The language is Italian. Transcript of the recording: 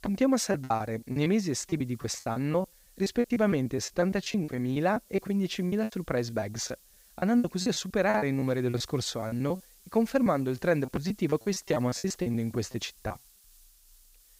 puntiamo a salvare nei mesi estivi di quest'anno rispettivamente 75.000 e 15.000 surprise bags, andando così a superare i numeri dello scorso anno e confermando il trend positivo a cui stiamo assistendo in queste città.